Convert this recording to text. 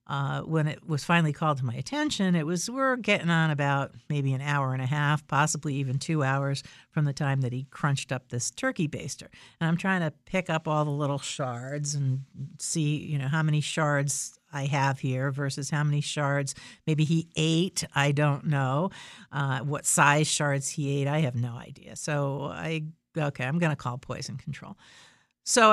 when it was finally called to my attention, it was we're getting on about maybe an hour and a half, possibly even two hours from the time that he crunched up this turkey baster. And I'm trying to pick up all the little shards and see, you know, how many shards I have here versus how many shards maybe he ate. I don't know. Uh, what size shards he ate. I have no idea. So I. Okay, I'm going to call poison control. So